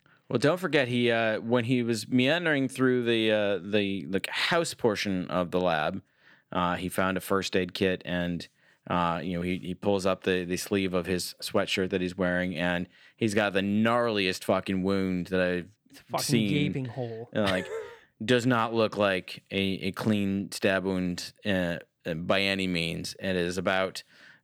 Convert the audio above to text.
Well, don't forget he uh, when he was meandering through the uh, the the house portion of the lab, uh, he found a first aid kit and. Uh, you know, he, he pulls up the, the sleeve of his sweatshirt that he's wearing, and he's got the gnarliest fucking wound that I've it's a fucking seen. gaping hole. And like, does not look like a, a clean stab wound uh, by any means. It is about,